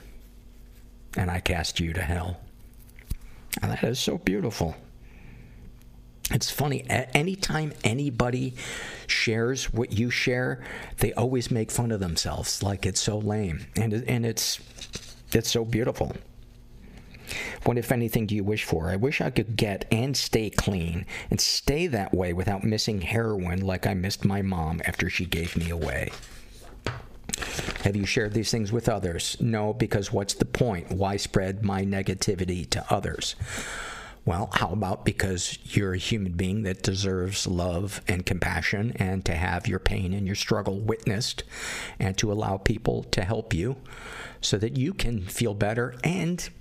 and I cast you to hell. Oh, that is so beautiful. It's funny. Any time anybody shares what you share, they always make fun of themselves, like it's so lame. And and it's it's so beautiful. What if anything do you wish for? I wish I could get and stay clean and stay that way without missing heroin like I missed my mom after she gave me away. Have you shared these things with others? No, because what's the point? Why spread my negativity to others? Well, how about because you're a human being that deserves love and compassion and to have your pain and your struggle witnessed and to allow people to help you so that you can feel better and